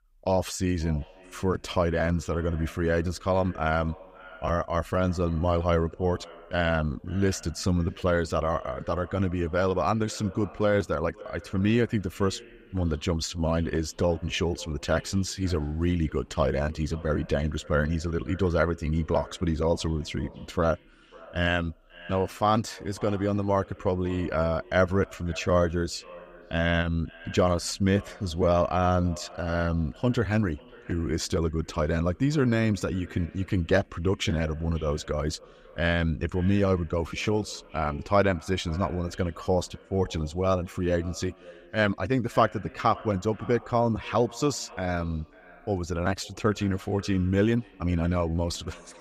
off-season for tight ends that are going to be free agents. Column, um, our our friends on Mile High Report um listed some of the players that are that are going to be available, and there's some good players there. Like for me, I think the first one that jumps to mind is Dalton Schultz from the Texans. He's a really good tight end. He's a very dangerous player and he's a little, he does everything he blocks, but he's also a threat. And um, now a font is going to be on the market. Probably, uh, Everett from the chargers and um, John o. Smith as well. And, um, Hunter Henry, who is still a good tight end. Like these are names that you can, you can get production out of one of those guys. And um, if it were me, I would go for Schultz. Um, the tight end position is not one that's going to cost a fortune as well. in free agency, um, I think the fact that the cap went up a bit, Colin, helps us. Um, what was it, an extra thirteen or fourteen million? I mean, I know most of it's